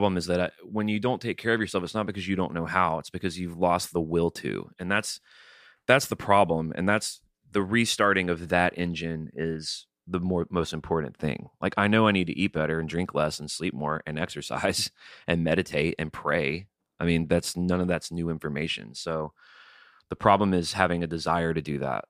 is that I, when you don't take care of yourself, it's not because you don't know how. It's because you've lost the will to, and that's that's the problem. And that's the restarting of that engine is the more most important thing like i know i need to eat better and drink less and sleep more and exercise and meditate and pray i mean that's none of that's new information so the problem is having a desire to do that